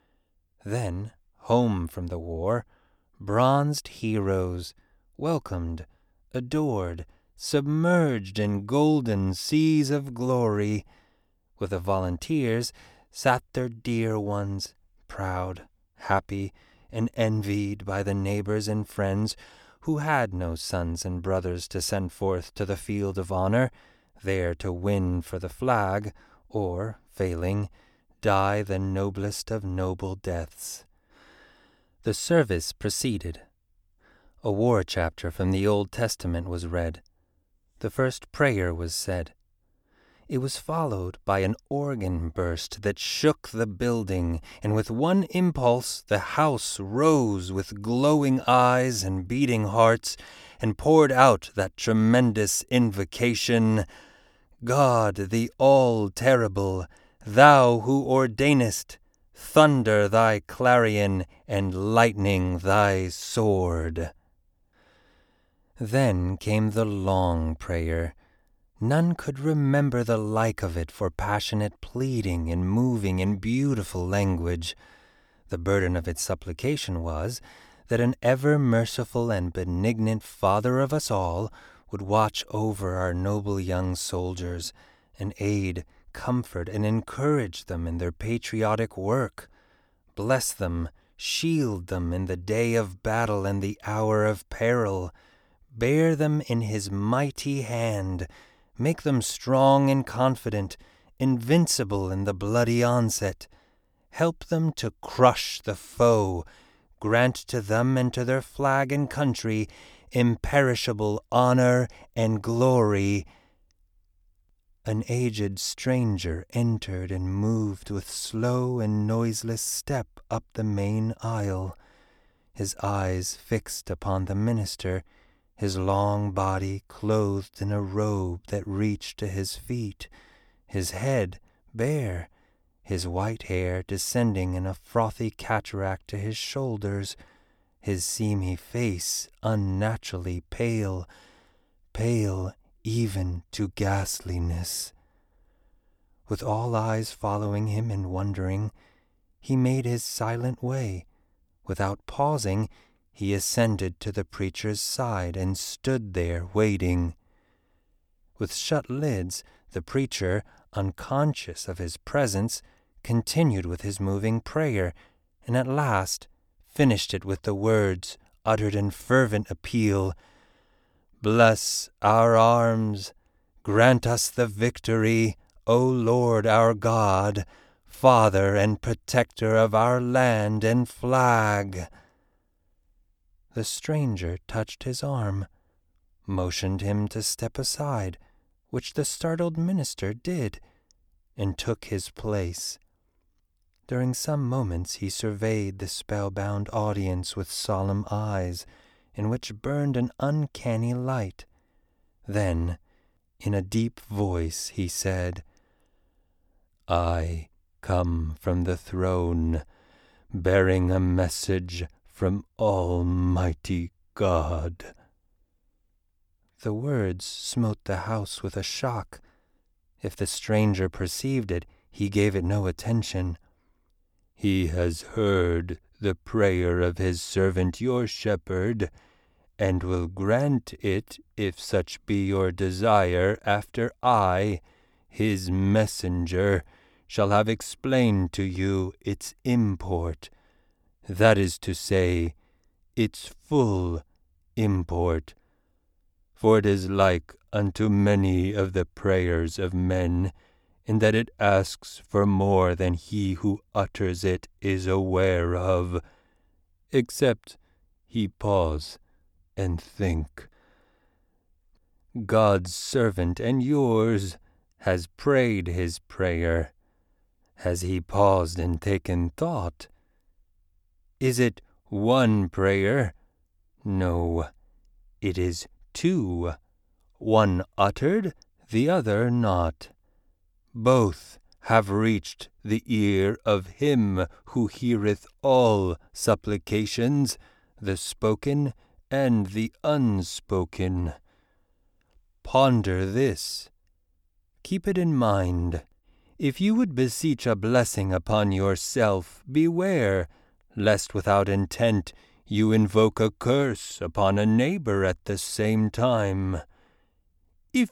Then, home from the war, bronzed heroes, welcomed, adored, submerged in golden seas of glory, with the volunteers. Sat their dear ones, proud, happy, and envied by the neighbors and friends who had no sons and brothers to send forth to the field of honor, there to win for the flag, or, failing, die the noblest of noble deaths. The service proceeded. A war chapter from the Old Testament was read. The first prayer was said. It was followed by an organ burst that shook the building, and with one impulse the house rose with glowing eyes and beating hearts and poured out that tremendous invocation, God the All Terrible, Thou who ordainest, Thunder thy clarion and lightning thy sword. Then came the long prayer. None could remember the like of it for passionate pleading and moving and beautiful language. The burden of its supplication was that an ever merciful and benignant Father of us all would watch over our noble young soldiers and aid, comfort, and encourage them in their patriotic work, bless them, shield them in the day of battle and the hour of peril, bear them in His mighty hand. Make them strong and confident, invincible in the bloody onset. Help them to crush the foe. Grant to them and to their flag and country imperishable honor and glory. An aged stranger entered and moved with slow and noiseless step up the main aisle, his eyes fixed upon the minister. His long body clothed in a robe that reached to his feet, his head bare, his white hair descending in a frothy cataract to his shoulders, his seamy face unnaturally pale, pale even to ghastliness. With all eyes following him in wondering, he made his silent way, without pausing. He ascended to the preacher's side and stood there waiting. With shut lids, the preacher, unconscious of his presence, continued with his moving prayer, and at last finished it with the words uttered in fervent appeal: Bless our arms, grant us the victory, O Lord our God, Father and protector of our land and flag the stranger touched his arm motioned him to step aside which the startled minister did and took his place during some moments he surveyed the spell-bound audience with solemn eyes in which burned an uncanny light then in a deep voice he said i come from the throne bearing a message from almighty god the words smote the house with a shock if the stranger perceived it he gave it no attention he has heard the prayer of his servant your shepherd and will grant it if such be your desire after i his messenger shall have explained to you its import that is to say, its full import. For it is like unto many of the prayers of men, in that it asks for more than he who utters it is aware of, except he pause and think. God's servant and yours has prayed his prayer. Has he paused and taken thought? Is it one prayer? No, it is two, one uttered, the other not. Both have reached the ear of Him who heareth all supplications, the spoken and the unspoken. Ponder this. Keep it in mind. If you would beseech a blessing upon yourself, beware. Lest without intent you invoke a curse upon a neighbor at the same time. If